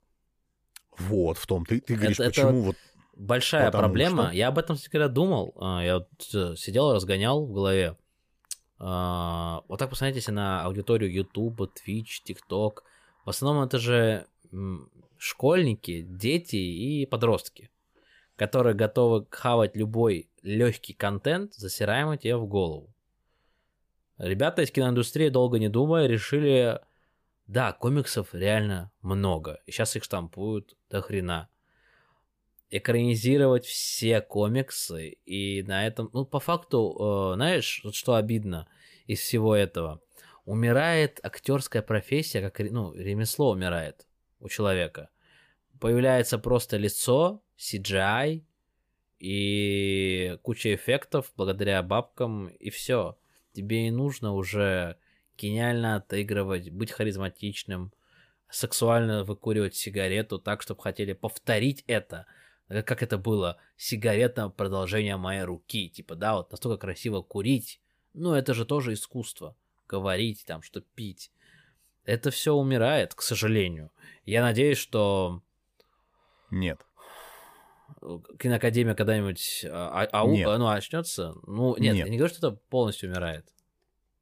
Вот в том. Ты, ты говоришь, это, почему это... вот. Большая Потому проблема. Что? Я об этом всегда думал. Я вот сидел разгонял в голове. Вот так посмотрите на аудиторию YouTube, Twitch, TikTok. В основном это же школьники, дети и подростки, которые готовы хавать любой легкий контент, засираемый тебе в голову. Ребята из киноиндустрии долго не думая решили. Да, комиксов реально много. И сейчас их штампуют до хрена экранизировать все комиксы. И на этом, ну, по факту, знаешь, вот что обидно из всего этого? Умирает актерская профессия, как, ну, ремесло умирает у человека. Появляется просто лицо, CGI, и куча эффектов благодаря бабкам, и все. Тебе не нужно уже гениально отыгрывать, быть харизматичным, сексуально выкуривать сигарету, так, чтобы хотели повторить это. Как это было, сигаретное продолжение моей руки, типа, да, вот, настолько красиво курить, ну, это же тоже искусство, говорить там, что пить. Это все умирает, к сожалению. Я надеюсь, что... Нет. Киноакадемия когда-нибудь... А Ну, очнется, Ну, нет, нет. Я не говорю, что это полностью умирает.